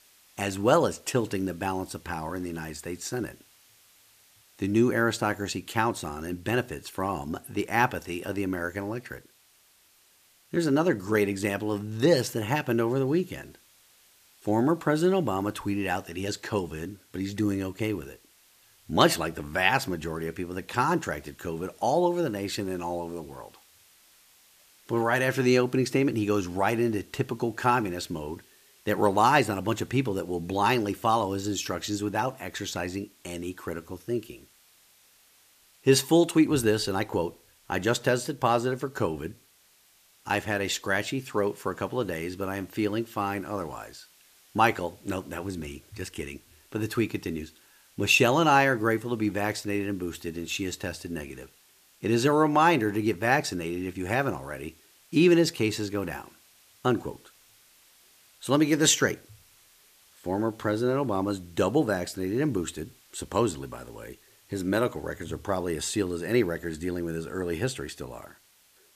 as well as tilting the balance of power in the United States Senate. The new aristocracy counts on and benefits from the apathy of the American electorate. There's another great example of this that happened over the weekend. Former President Obama tweeted out that he has COVID, but he's doing okay with it, much like the vast majority of people that contracted COVID all over the nation and all over the world. But right after the opening statement, he goes right into typical communist mode that relies on a bunch of people that will blindly follow his instructions without exercising any critical thinking. His full tweet was this, and I quote, I just tested positive for COVID. I've had a scratchy throat for a couple of days, but I am feeling fine otherwise. Michael, no, that was me, just kidding. But the tweet continues, Michelle and I are grateful to be vaccinated and boosted, and she has tested negative. It is a reminder to get vaccinated if you haven't already, even as cases go down. Unquote. So let me get this straight. Former President Obama is double vaccinated and boosted, supposedly, by the way. His medical records are probably as sealed as any records dealing with his early history still are.